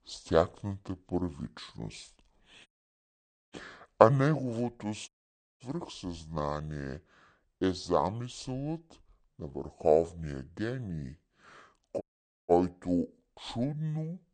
с тяхната първичност. А неговото свръхсъзнание е замисълът на върховния гений, който чудно